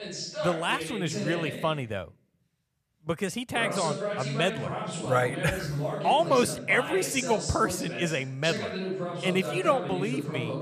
the last one is really funny though because he tags on a meddler right almost every single person is a meddler and if you don't believe me